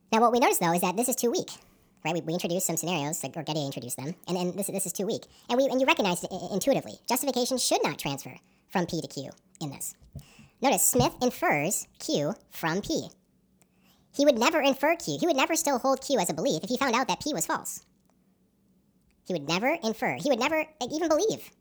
now what we notice though is that this is too weak right we, we introduced some scenarios like or getty introduced them and, and then this, this is too weak and, we, and you recognize intuitively justification should not transfer from p to q in this notice smith infers q from p he would never infer Q. He would never still hold Q as a belief if he found out that P was false. He would never infer. He would never even believe